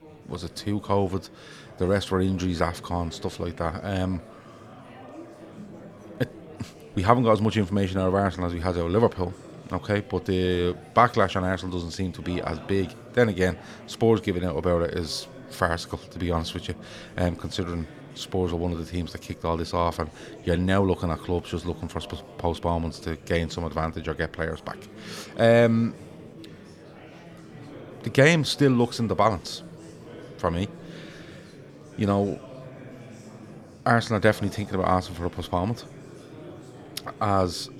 was it two COVID, the rest were injuries, Afcon stuff like that, um. We haven't got as much information out of Arsenal as we had out of Liverpool, okay? But the backlash on Arsenal doesn't seem to be as big. Then again, Spurs giving out about it is farcical, to be honest with you. Um, considering Spurs are one of the teams that kicked all this off, and you're now looking at clubs just looking for sp- postponements to gain some advantage or get players back. Um, the game still looks in the balance, for me. You know, Arsenal are definitely thinking about asking for a postponement as